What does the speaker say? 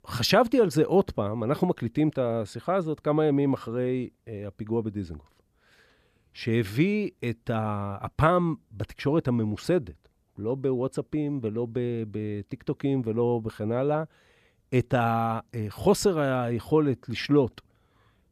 על זה עוד פעם, אנחנו מקליטים את השיחה הזאת כמה ימים אחרי uh, הפיגוע בדיזנגוף. שהביא את הפעם בתקשורת הממוסדת, לא בוואטסאפים ולא בטיקטוקים ולא בכן הלאה, את החוסר היכולת לשלוט